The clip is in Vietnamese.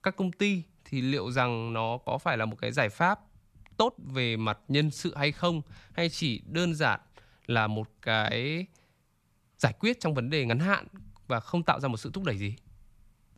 các công ty thì liệu rằng nó có phải là một cái giải pháp tốt về mặt nhân sự hay không? Hay chỉ đơn giản là một cái giải quyết trong vấn đề ngắn hạn và không tạo ra một sự thúc đẩy gì?